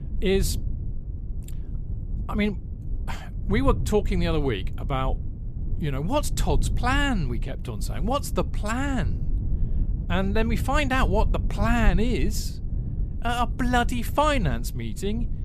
Is, I mean, we were talking the other week about, you know, what's Todd's plan? We kept on saying, what's the plan? And then we find out what the plan is, at a bloody finance meeting,